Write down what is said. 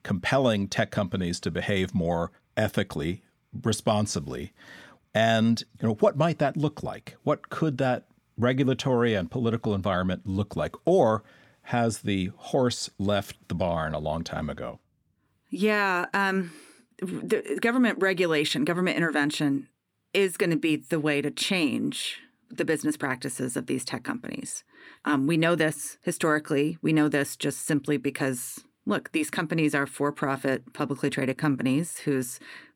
compelling tech companies to behave more ethically? Responsibly, and you know what might that look like? What could that regulatory and political environment look like? Or has the horse left the barn a long time ago? Yeah, um, government regulation, government intervention is going to be the way to change the business practices of these tech companies. Um, We know this historically. We know this just simply because look, these companies are for-profit, publicly traded companies whose